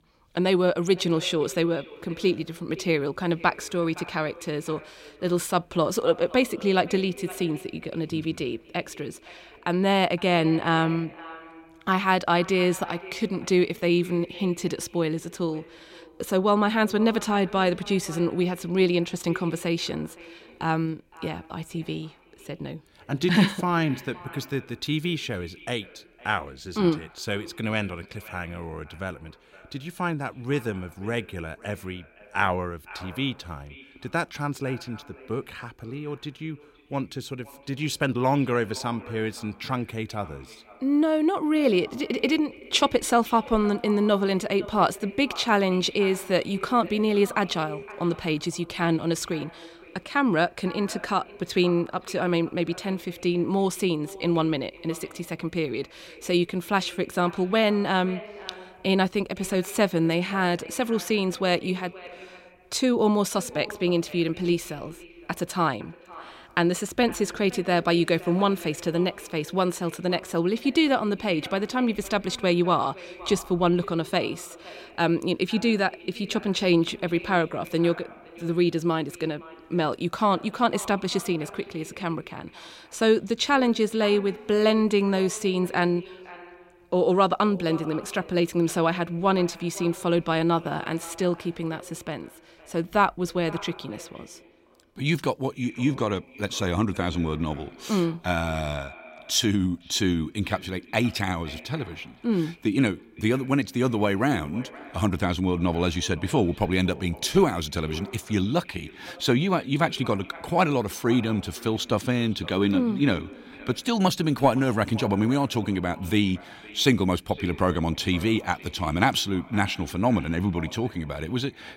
And they were original shorts. They were completely different material, kind of backstory to characters or little subplots, or basically like deleted scenes that you get on a DVD mm-hmm. extras. And there again, um, I had ideas that I couldn't do if they even hinted at spoilers at all. So while my hands were never tied by the producers, and we had some really interesting conversations, um, yeah, ITV said no. And did you find that because the, the TV show is eight? hours isn't mm. it so it's going to end on a cliffhanger or a development did you find that rhythm of regular every hour of tv time did that translate into the book happily or did you want to sort of did you spend longer over some periods and truncate others no not really it, it didn't chop itself up on the, in the novel into eight parts the big challenge is that you can't be nearly as agile on the page as you can on a screen a camera can intercut between up to, I mean, maybe 10, 15 more scenes in one minute in a 60 second period. So you can flash, for example, when um, in, I think, episode seven, they had several scenes where you had two or more suspects being interviewed in police cells at a time. And the suspense is created there by you go from one face to the next face, one cell to the next cell. Well, if you do that on the page, by the time you've established where you are, just for one look on a face, um, you know, if you do that, if you chop and change every paragraph, then you're, the reader's mind is going to melt you can't you can't establish a scene as quickly as a camera can so the challenges lay with blending those scenes and or, or rather unblending them extrapolating them so I had one interview scene followed by another and still keeping that suspense so that was where the trickiness was but you've got what you, you've got a let's say a hundred thousand word novel mm. uh to, to encapsulate eight hours of television mm. the, you know the other, when it 's the other way around, a hundred thousand world novel, as you said before, will probably end up being two hours of television if you 're lucky, so you 've actually got a, quite a lot of freedom to fill stuff in to go in mm. and you know, but still must have been quite a nerve wracking job. I mean we are talking about the single most popular program on TV at the time, an absolute national phenomenon, everybody talking about it was it